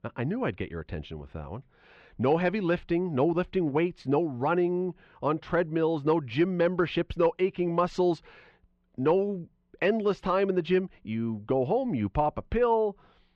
I knew I'd get your attention with that one. No heavy lifting, no lifting weights, no running on treadmills, no gym memberships, no aching muscles, no endless time in the gym. You go home, you pop a pill,